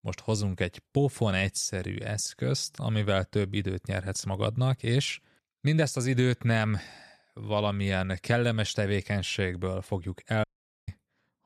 most hozunk egy pofon egyszerű eszközt, amivel több időt nyerhetsz magadnak, és mindezt az időt nem valamilyen kellemes tevékenységből fogjuk elvenni,